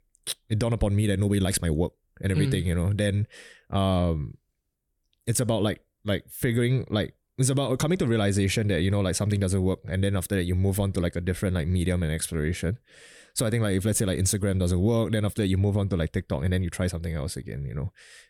it dawned upon me that nobody likes my work and everything, mm. you know. Then um it's about like like figuring like it's about coming to realization that, you know, like something doesn't work and then after that you move on to like a different like medium and exploration. So I think like if let's say like Instagram doesn't work, then after that you move on to like TikTok and then you try something else again, you know.